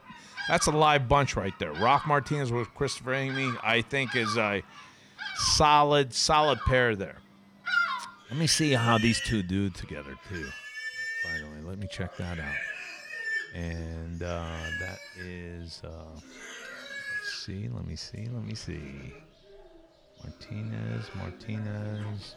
that's a live bunch right there roth martinez with christopher amy i think is a solid solid pair there let me see how these two do together, too. By the way, let me check that out. And uh, that is, uh, let me see, let me see, let me see. Martinez, Martinez,